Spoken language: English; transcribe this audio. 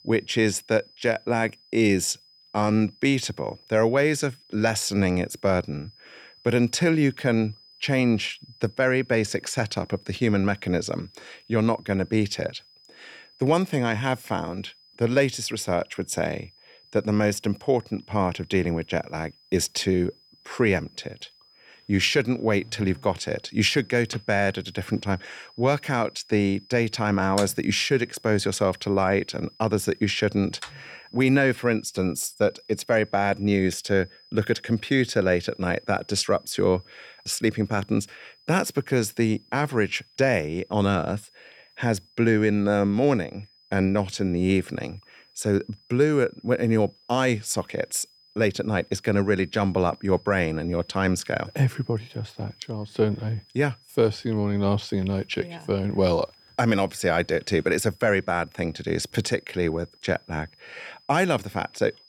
which is that jet lag is unbeatable. There are ways of lessening its burden, but until you can change the very basic setup of the human mechanism, you're not going to beat it. The one thing I have found, the latest research would say that the most important part of dealing with jet lag is to preempt it. You shouldn't wait till you've got it. You should go to bed at a different time. Work out the daytime hours that you should expose yourself to light and others that you shouldn't. We know, for instance, that it's very bad news to look at a computer late at night, that disrupts your sleeping patterns. That's because the average day on Earth has blue in the morning and not in the evening. So, blue in your eye sockets late at night is going to really jumble up your brain and your time scale. Everybody does that, Charles, do not they? Yeah. First thing in the morning, last thing at night check yeah. your phone. Well, I mean, obviously, I do it too, but it's a very bad thing to do, particularly with jet lag. I love the fact that